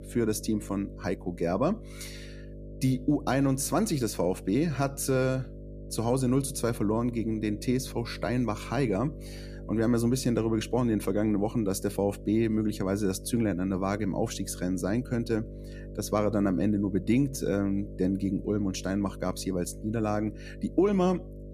für das Team von Heiko Gerber. Die U21 des VfB hat. Äh, zu Hause 0 zu 2 verloren gegen den TSV Steinbach Heiger. Und wir haben ja so ein bisschen darüber gesprochen in den vergangenen Wochen, dass der VfB möglicherweise das Zünglein an der Waage im Aufstiegsrennen sein könnte. Das war er dann am Ende nur bedingt, denn gegen Ulm und Steinbach gab es jeweils Niederlagen. Die Ulmer